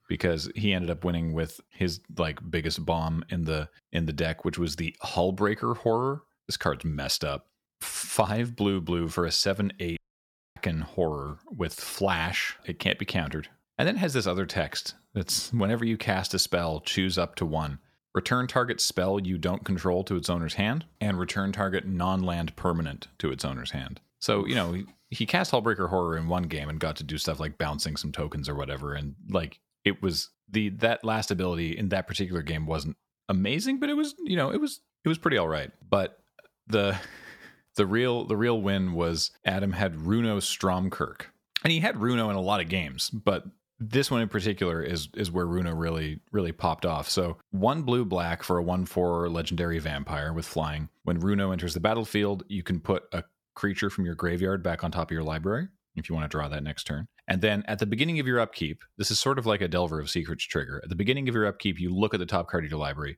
because he ended up winning with his like biggest bomb in the in the deck which was the Hullbreaker Horror. This card's messed up five blue blue for a seven eight kraken horror with flash it can't be countered and then it has this other text that's whenever you cast a spell choose up to one return target spell you don't control to its owner's hand and return target non-land permanent to its owner's hand so you know he, he cast hallbreaker horror in one game and got to do stuff like bouncing some tokens or whatever and like it was the that last ability in that particular game wasn't amazing but it was you know it was it was pretty all right but the the real the real win was Adam had Runo Stromkirk. And he had Runo in a lot of games, but this one in particular is is where Runo really really popped off. So, one blue black for a one four legendary vampire with flying. When Runo enters the battlefield, you can put a creature from your graveyard back on top of your library if you want to draw that next turn. And then at the beginning of your upkeep, this is sort of like a Delver of Secrets trigger. At the beginning of your upkeep, you look at the top card of your library.